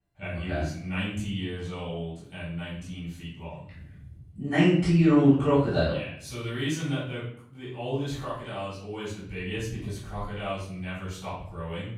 and okay. he was 90 years old and 19 feet long 90 year old crocodile yeah so the reason that the the oldest crocodile is always the biggest because crocodiles never stop growing